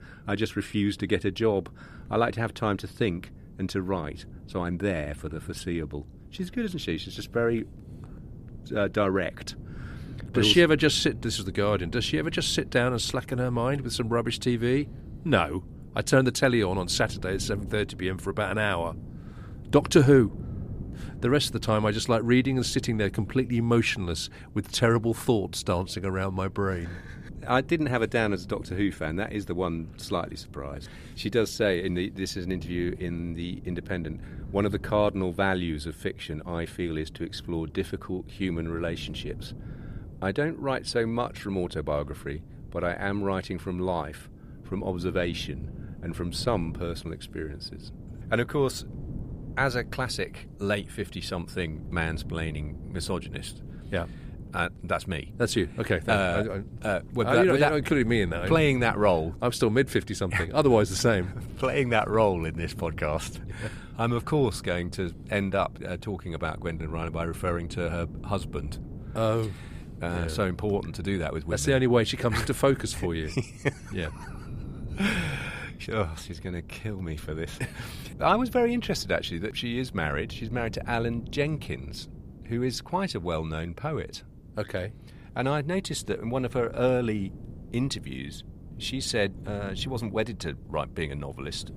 I just refuse to get a job. I like to have time to think and to write, so I'm there for the foreseeable. She's good, isn't she? She's just very uh, direct. But Does she was- ever just sit? This is The Guardian. Does she ever just sit down and slacken her mind with some rubbish TV? No i turned the telly on on saturday at 7.30pm for about an hour. doctor who. the rest of the time i just like reading and sitting there completely motionless with terrible thoughts dancing around my brain. i didn't have a Dan as a doctor who fan. that is the one slightly surprised. she does say in the, this is an interview in the independent. one of the cardinal values of fiction i feel is to explore difficult human relationships. i don't write so much from autobiography but i am writing from life, from observation. And from some personal experiences, and of course, as a classic late fifty-something mansplaining misogynist, yeah, uh, that's me. That's you. Okay, uh, uh, well, thank you. Know, that, you don't include me in that, playing that role. I'm still mid-fifty-something. Yeah. Otherwise, the same. playing that role in this podcast, yeah. I'm of course going to end up uh, talking about Gwendolyn Ryan by referring to her husband. Oh, uh, yeah. so important to do that with women. That's the only way she comes into focus for you. yeah. yeah. Sure, oh, she's going to kill me for this. I was very interested, actually, that she is married. She's married to Alan Jenkins, who is quite a well-known poet. OK. And i had noticed that in one of her early interviews, she said uh, she wasn't wedded to write, being a novelist.